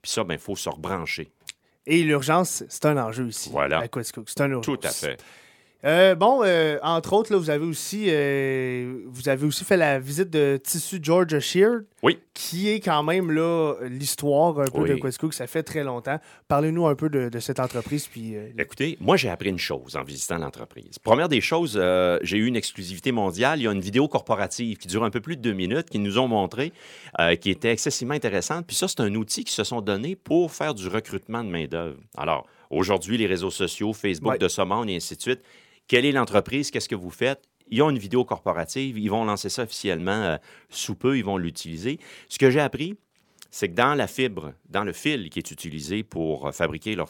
Puis ça, il ben, faut se rebrancher. Et l'urgence, c'est un enjeu aussi. Voilà. À c'est un enjeu. Tout à fait. Euh, bon, euh, entre autres, là, vous avez, aussi, euh, vous avez aussi fait la visite de Tissu Georgia Sheard. Oui qui est quand même là, l'histoire un peu oui. de Quattico, que ça fait très longtemps. Parlez-nous un peu de, de cette entreprise. Puis, euh, Écoutez, moi, j'ai appris une chose en visitant l'entreprise. Première des choses, euh, j'ai eu une exclusivité mondiale. Il y a une vidéo corporative qui dure un peu plus de deux minutes, qui nous ont montré, euh, qui était excessivement intéressante. Puis ça, c'est un outil qui se sont donnés pour faire du recrutement de main d'œuvre. Alors, aujourd'hui, les réseaux sociaux, Facebook, oui. de Summon, et ainsi de suite. Quelle est l'entreprise? Qu'est-ce que vous faites? Ils ont une vidéo corporative, ils vont lancer ça officiellement euh, sous peu, ils vont l'utiliser. Ce que j'ai appris, c'est que dans la fibre, dans le fil qui est utilisé pour fabriquer leur